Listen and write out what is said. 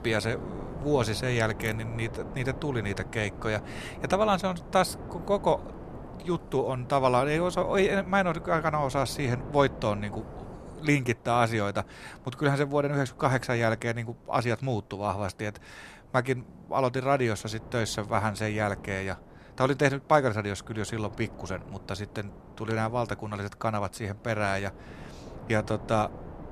ja se vuosi sen jälkeen niin niitä, niitä tuli niitä keikkoja. Ja tavallaan se on taas koko juttu on tavallaan ei osa, ei, mä en ole aikana osaa siihen voittoon niin kuin linkittää asioita. Mutta kyllähän sen vuoden 98 jälkeen niin kuin asiat muuttu vahvasti. Et, mäkin aloitin radiossa sitten töissä vähän sen jälkeen. Ja, olin tehnyt paikallisradiossa kyllä jo silloin pikkusen, mutta sitten tuli nämä valtakunnalliset kanavat siihen perään. Ja, ja tota,